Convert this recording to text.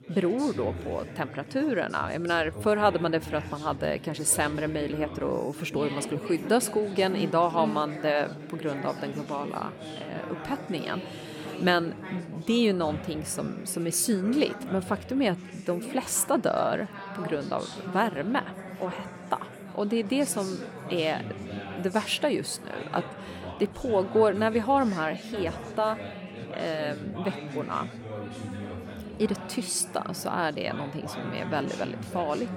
beror då på temperaturerna. Jag menar, förr hade man det för att man hade kanske sämre möjligheter att förstå hur man skulle skydda skogen. Mm. Idag har man det på grund av den globala eh, upphättningen, Men det är ju någonting som, som är synligt. Men faktum är att de flesta dör på grund av värme och hetta. Och det är det som är det värsta just nu. att Det pågår, när vi har de här heta eh, veckorna i det tysta så är det någonting som är väldigt, väldigt